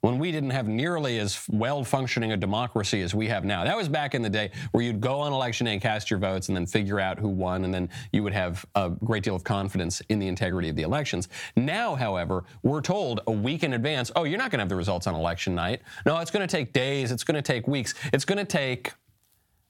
when we didn't have nearly as well functioning a democracy as we have now. That was back in the day where you'd go on election day and cast your votes and then figure out who won, and then you would have a great deal of confidence in the integrity of the elections. Now, however, we're told a week in advance oh, you're not going to have the results on election night. No, it's going to take days. It's going to take weeks. It's going to take